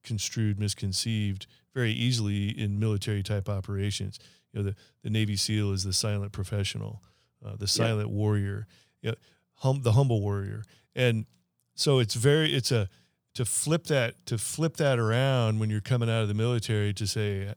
misconceived very easily in military type operations you know the, the navy seal is the silent professional uh, the silent yeah. warrior you know, hum, the humble warrior and so it's very, it's a, to flip that, to flip that around when you're coming out of the military to say,